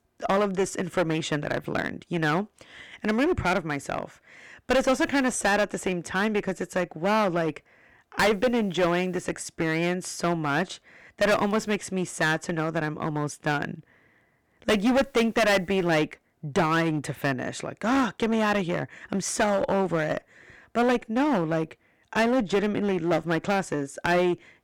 all of this information that I've learned, you know? And I'm really proud of myself. But it's also kind of sad at the same time because it's like, wow, like I've been enjoying this experience so much that it almost makes me sad to know that I'm almost done. Like you would think that I'd be like dying to finish, like, oh, get me out of here. I'm so over it. But like, no, like, I legitimately love my classes. I